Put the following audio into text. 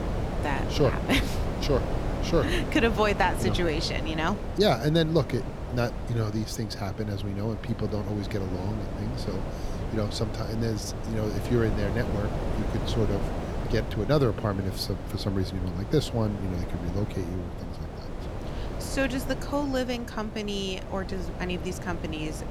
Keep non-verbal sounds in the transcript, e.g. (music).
that would sure. happen sure sure (laughs) could avoid that you situation know. you know yeah and then look at not you know these things happen as we know and people don't always get along and things so you know sometimes and there's you know if you're in their network you could sort of get to another apartment if some, for some reason you don't like this one you know they could relocate you or things like that so so does the co living company or does any of these companies